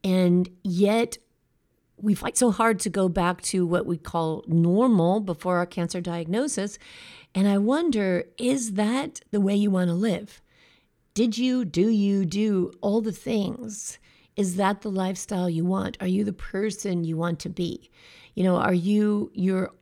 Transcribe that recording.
And yet we fight so hard to go back to what we call normal before our cancer diagnosis. And I wonder, is that the way you want to live? Did you, do you, do all the things? Is that the lifestyle you want? Are you the person you want to be? You know, are you your